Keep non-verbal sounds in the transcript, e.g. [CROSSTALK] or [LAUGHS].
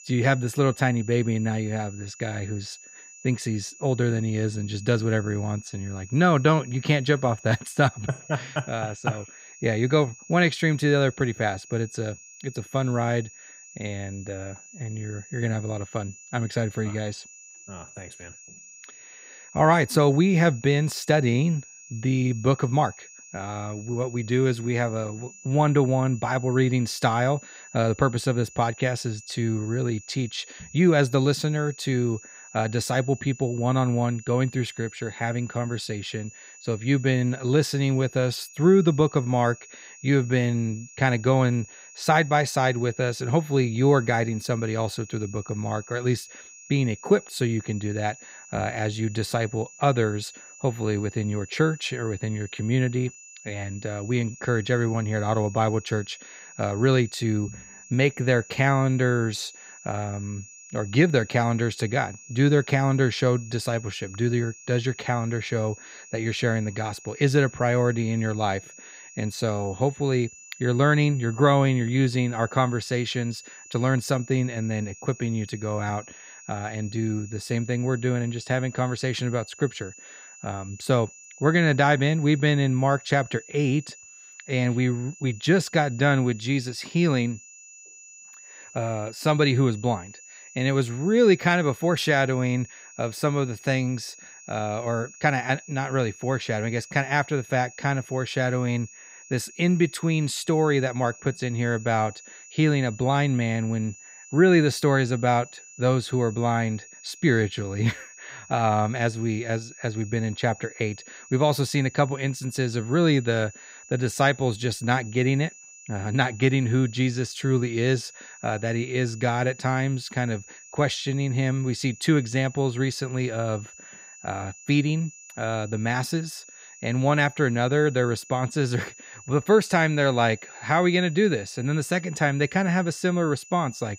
do you have this little tiny baby and now you have this guy who's thinks he's older than he is and just does whatever he wants and you're like no don't you can't jump off that stuff. [LAUGHS] uh, so yeah you go one extreme to the other pretty fast but it's a it's a fun ride and uh and you're you're going to have a lot of fun i'm excited for uh, you guys oh thanks man All right, so we have been studying the book of Mark. Uh, What we do is we have a one to one Bible reading style. Uh, The purpose of this podcast is to really teach you, as the listener, to uh, disciple people one on one, going through scripture, having conversation. So if you've been listening with us through the book of Mark, you have been kind of going side by side with us, and hopefully you're guiding somebody also through the book of Mark, or at least being equipped so you can do that uh, as you disciple others hopefully within your church or within your community and uh, we encourage everyone here at ottawa bible church uh, really to make their calendars um, or give their calendars to god do their calendar show discipleship do their, does your calendar show that you're sharing the gospel is it a priority in your life and so hopefully you're learning, you're growing, you're using our conversations to learn something and then equipping you to go out uh, and do the same thing we're doing and just having conversation about scripture um, so we're gonna dive in. We've been in mark chapter eight, and we we just got done with Jesus healing uh somebody who was blind, and it was really kind of a foreshadowing of some of the things uh or kind of a, not really foreshadowing I guess kind of after the fact, kind of foreshadowing. This in between story that Mark puts in here about healing a blind man, when really the story is about those who are blind spiritually, um, as, we, as, as we've been in chapter eight. We've also seen a couple instances of really the, the disciples just not getting it, uh, not getting who Jesus truly is, uh, that he is God at times, kind of questioning him. We see two examples recently of uh, feeding uh the masses and one after another their responses are well, the first time they're like how are we going to do this and then the second time they kind of have a similar response